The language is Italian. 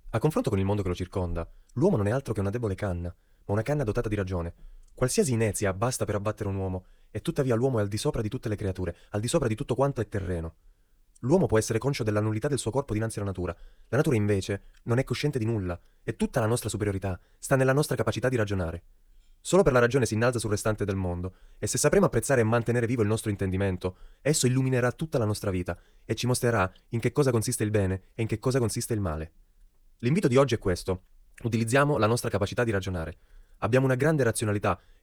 A confronto con il mondo che lo circonda, l'uomo non è altro che una debole canna, ma una canna dotata di ragione. Qualsiasi inezia basta per abbattere un uomo, e tuttavia l'uomo è al di sopra di tutte le creature, al di sopra di tutto quanto è terreno. L'uomo può essere conscio della nullità del suo corpo dinanzi alla natura, la natura, invece, non è cosciente di nulla e tutta la nostra superiorità sta nella nostra capacità di ragionare. Solo per la ragione si innalza sul restante del mondo e se sapremo apprezzare e mantenere vivo il nostro intendimento, esso illuminerà tutta la nostra vita e ci mostrerà in che cosa consiste il bene e in che cosa consiste il male. L'invito di oggi è questo. Utilizziamo la nostra capacità di ragionare. Abbiamo una grande razionalità